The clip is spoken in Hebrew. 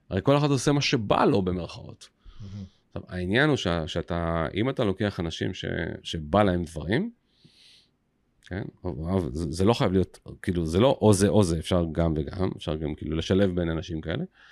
הרי כל אחד עושה מה שבא לו במרכאות. טוב, mm-hmm. העניין הוא שאתה, אם אתה לוקח אנשים ש, שבא להם דברים, כן, זה, זה לא חייב להיות, כאילו, זה לא או זה או זה, אפשר גם וגם, אפשר גם כאילו לשלב בין אנשים כאלה, כן.